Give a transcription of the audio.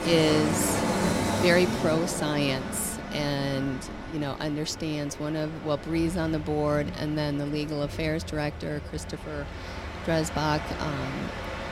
is very pro science, and you know understands one of well Breeze on the board, and then the legal affairs director Christopher Dresbach, um,